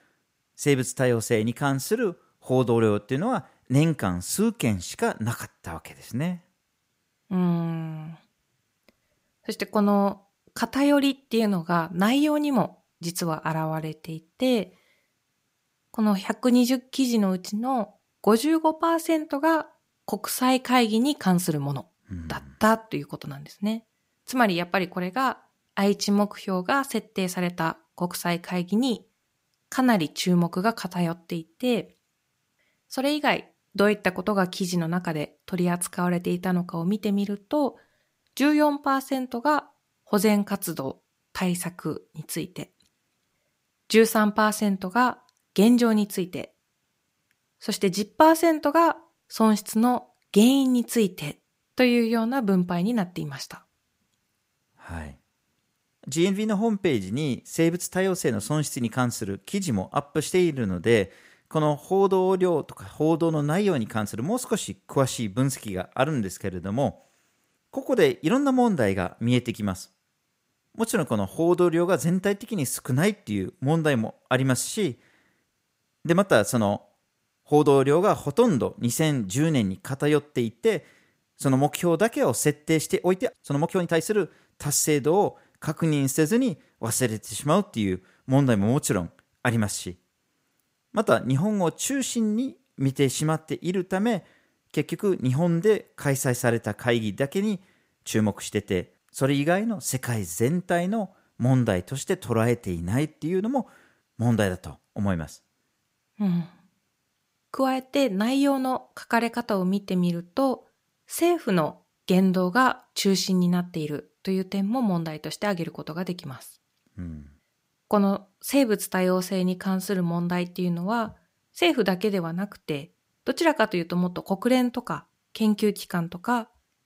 生物多様性に関する行動量っていうのは年間数件しかなかったわけですね。うん。そしてこの偏りっていうのが内容にも実は現れていて。この百二十記事のうちの五十五パーセントが国際会議に関するものだったということなんですね。つまりやっぱりこれが愛知目標が設定された国際会議にかなり注目が偏っていて。それ以外、どういったことが記事の中で取り扱われていたのかを見てみると、14%が保全活動、対策について、13%が現状について、そして10%が損失の原因についてというような分配になっていました。はい、GNV のホームページに生物多様性の損失に関する記事もアップしているので、この報道量とか報道の内容に関するもう少し詳しい分析があるんですけれどもここでいろんな問題が見えてきます。もちろんこの報道量が全体的に少ないっていう問題もありますしでまたその報道量がほとんど2010年に偏っていてその目標だけを設定しておいてその目標に対する達成度を確認せずに忘れてしまうっていう問題ももちろんありますしまた日本を中心に見てしまっているため結局日本で開催された会議だけに注目しててそれ以外の世界全体の問題として捉えていないっていうのも問題だと思います、うん、加えて内容の書かれ方を見てみると政府の言動が中心になっているという点も問題として挙げることができます。うんこの生物多様性に関する問題っていうのは政府だけではなくてどちらかというともっと国連とか研究機関とか